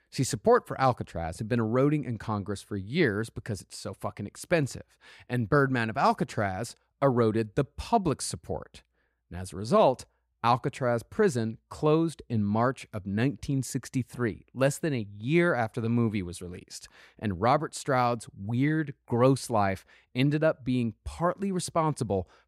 see support for alcatraz had been eroding in congress for years because it's so fucking expensive and birdman of alcatraz eroded the public support and as a result alcatraz prison closed in march of 1963 less than a year after the movie was released and robert stroud's weird gross life ended up being partly responsible